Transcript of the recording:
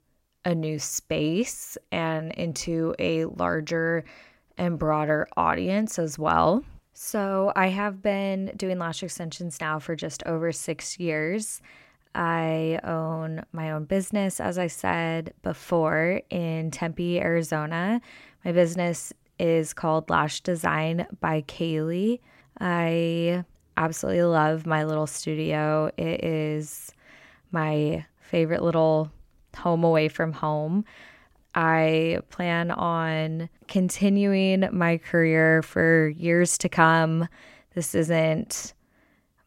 a new space and into a larger and broader audience as well. So, I have been doing lash extensions now for just over six years. I own my own business, as I said before, in Tempe, Arizona. My business is called Lash Design by Kaylee. I absolutely love my little studio, it is my favorite little home away from home. I plan on continuing my career for years to come. This isn't